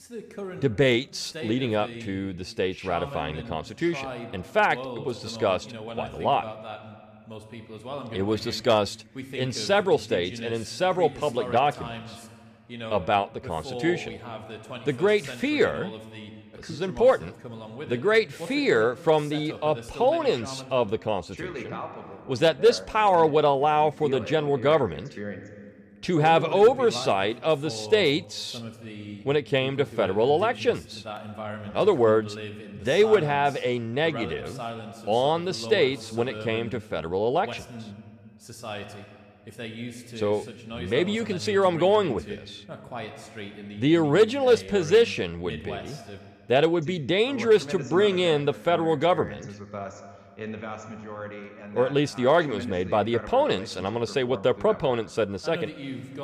debates leading up to the states ratifying the Constitution. In fact, it was discussed quite a lot. It was discussed in several states and in several public documents about the Constitution. The great fear, this is important, the great fear from the opponents of the Constitution was that this power would allow for the general government to have oversight of the states when it came to federal elections. In other words, they would have a negative on the states when it came to federal elections. So maybe you can see where I'm going with this. The originalist position would be. That it would be dangerous to bring in the federal government, or at least the argument was made by the opponents, and I'm going to say what the proponents said in a second.